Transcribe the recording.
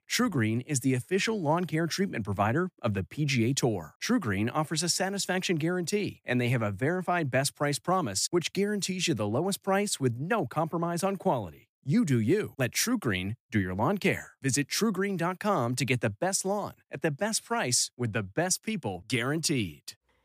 True Green is the official lawn care treatment provider of the PGA Tour. True green offers a satisfaction guarantee, and they have a verified best price promise, which guarantees you the lowest price with no compromise on quality. You do you. Let True Green do your lawn care. Visit truegreen.com to get the best lawn at the best price with the best people guaranteed.